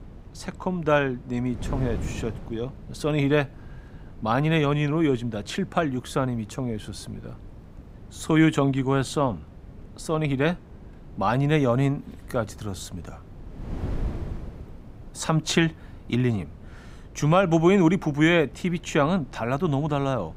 새콤달 님이 청해 주셨고요 써니힐의 만인의 연인으로 이어집니다 7864 님이 청해 주셨습니다 소유정기고의 썸 써니힐의 만인의 연인까지 들었습니다 3712님 주말 부부인 우리 부부의 TV 취향은 달라도 너무 달라요.